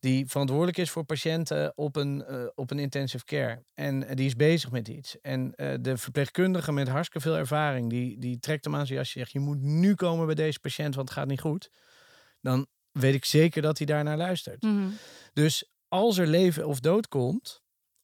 Die verantwoordelijk is voor patiënten op een, uh, op een intensive care. En uh, die is bezig met iets. En uh, de verpleegkundige met hartstikke veel ervaring. die, die trekt hem aan. Dus als je zegt: je moet nu komen bij deze patiënt. want het gaat niet goed. dan weet ik zeker dat hij daarnaar luistert. Mm-hmm. Dus als er leven of dood komt.